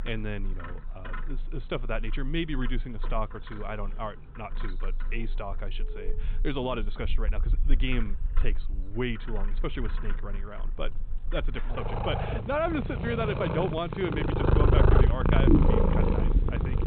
And then, you know, uh, stuff of that nature, maybe reducing a stock or two. I don't, or not two, but a stock, I should say. There's a lot of discussion right now the game takes way too long, especially with Snake running around. But that's a different subject. But not having to sit through that if I don't want to and maybe just going back through the archive would be kind of nice, I think.